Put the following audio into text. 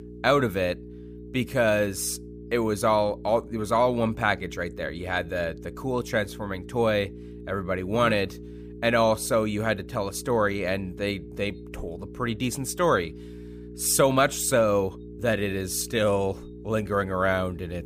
out of it because it was all, all it was all one package right there. You had the, the cool transforming toy everybody wanted, and also you had to tell a story, and they they told a pretty decent story. So much so that it is still lingering around in